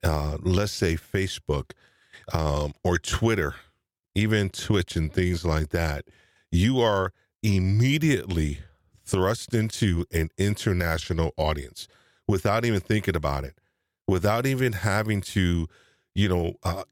uh, let's say Facebook um, or Twitter, even Twitch and things like that, you are immediately thrust into an international audience without even thinking about it, without even having to, you know, uh,